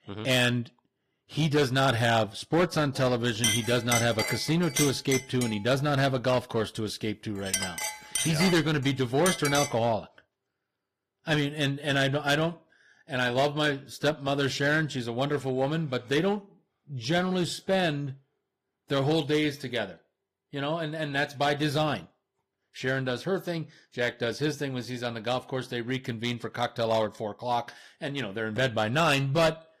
and he does not have sports on television he does not have a casino to escape to and he does not have a golf course to escape to right now he's yeah. either going to be divorced or an alcoholic i mean and and I, I don't and i love my stepmother sharon she's a wonderful woman but they don't generally spend their whole days together you know and and that's by design sharon does her thing jack does his thing when he's on the golf course they reconvene for cocktail hour at four o'clock and you know they're in bed by nine but